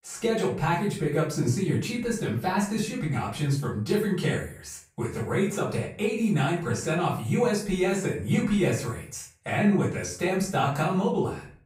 Schedule package pickups and see your cheapest and fastest shipping options from different carriers. With rates up to 89% off USPS and UPS rates. And with the Stamps.com mobile app,